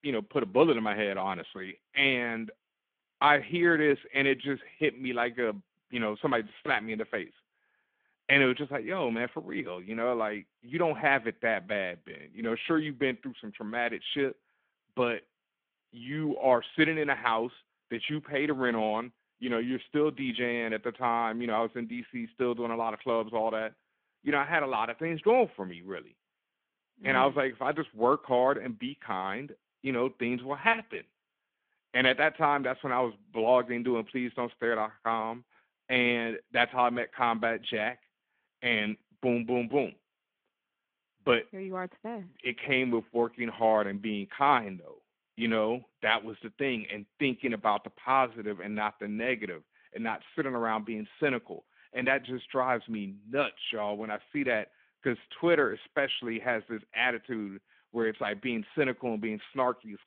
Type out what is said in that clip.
you know, put a bullet in my head, honestly. And I hear this and it just hit me like a, you know, somebody just slapped me in the face. And it was just like, yo, man, for real, you know, like, you don't have it that bad, Ben. You know, sure, you've been through some traumatic shit, but you are sitting in a house that you pay to rent on. You know, you're still DJing at the time. You know, I was in DC, still doing a lot of clubs, all that. You know, I had a lot of things going for me, really. Mm -hmm. And I was like, if I just work hard and be kind, you know, things will happen. And at that time, that's when I was blogging, doing pleasedonsstare.com. And that's how I met Combat Jack. And boom, boom, boom. But here you are today. It came with working hard and being kind, though. You know, that was the thing. And thinking about the positive and not the negative and not sitting around being cynical and that just drives me nuts y'all when i see that cuz twitter especially has this attitude where it's like being cynical and being snarky is